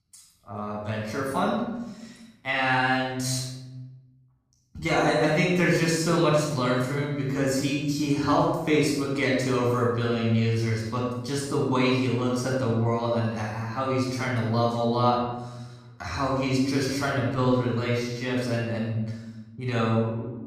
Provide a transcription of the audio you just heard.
a venture fund. And yeah, I, I think there's just so much to learn from him because he he helped Facebook get to over a billion users. But just the way he looks at the world and how he's trying to level up, how he's just trying to build relationships, and, and you know,